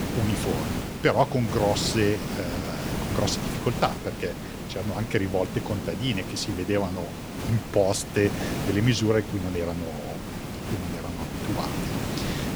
uniformi, però con grosse, uh, con grosse difficoltà, perché c'erano anche rivolte contadine che si vedevano imposte delle misure a cui non erano, a cui non erano abituati.